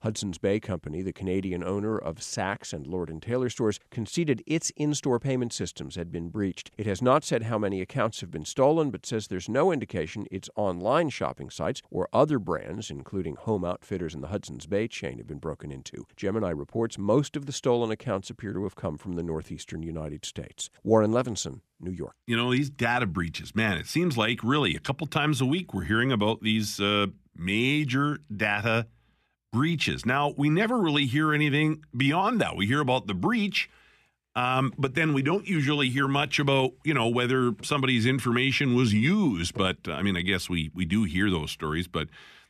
Hudson's Bay Company, the Canadian owner of Saks and Lord & Taylor stores, conceded its in-store payment systems had been breached. It has not said how many accounts have been stolen, but says there's no indication its online shopping sites or other brands, including Home Outfit in the Hudson's Bay chain have been broken into. Gemini reports most of the stolen accounts appear to have come from the northeastern United States. Warren Levinson, New York. You know these data breaches, man. It seems like really a couple times a week we're hearing about these uh, major data breaches. Now we never really hear anything beyond that. We hear about the breach, um, but then we don't usually hear much about you know whether somebody's information was used. But I mean, I guess we we do hear those stories, but.